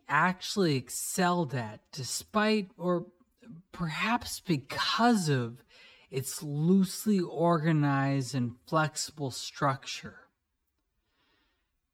actually excelled at, despite, or perhaps because of, its loosely organized and flexible structure.